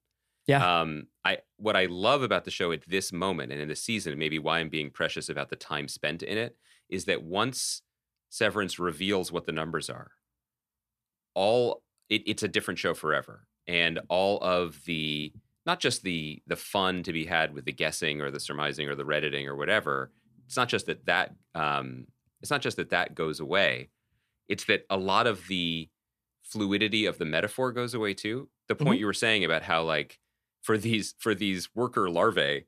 Yeah. Um, I what I love about the show at this moment and in the season, maybe why I'm being precious about the time spent in it, is that once Severance reveals what the numbers are, all it, it's a different show forever. And all of the not just the the fun to be had with the guessing or the surmising or the redditing or whatever. It's not just that that um, it's not just that that goes away. It's that a lot of the fluidity of the metaphor goes away too. The mm-hmm. point you were saying about how like. For these for these worker larvae,